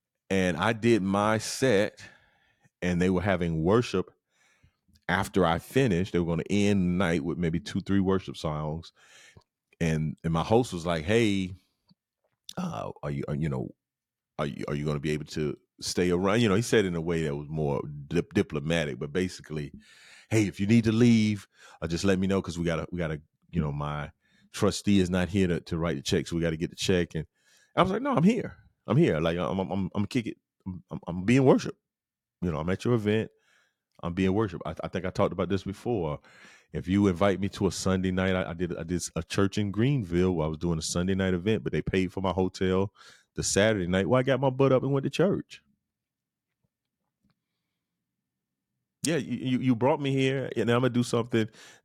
And I did my set, and they were having worship after I finished. They were going to end the night with maybe two, three worship songs, and and my host was like, hey. Uh, are you you know? Are you are you going to be able to stay around? You know, he said in a way that was more dip- diplomatic, but basically, hey, if you need to leave, just let me know because we got to we got to you know my trustee is not here to, to write the check, so we got to get the check. And I was like, no, I'm here, I'm here. Like I'm I'm, I'm, I'm kick it, I'm, I'm being worshiped. You know, I'm at your event. I'm being worshiped. I, I think I talked about this before. If you invite me to a Sunday night, I, I, did, I did a church in Greenville where I was doing a Sunday night event, but they paid for my hotel the Saturday night. Well, I got my butt up and went to church. Yeah, you, you brought me here, and I'm going to do something